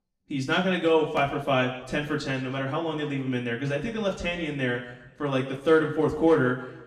he's not going to go 5 for 5 10 for 10 no matter how long they leave him in there cuz i think they left Tanny in there for like the third and fourth quarter